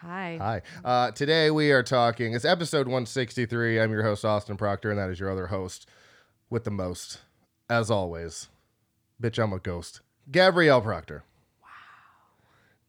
Hi. Hi. Uh, today we are talking. It's episode 163. I'm your host, Austin Proctor, and that is your other host with the most, as always, bitch, I'm a ghost, Gabrielle Proctor.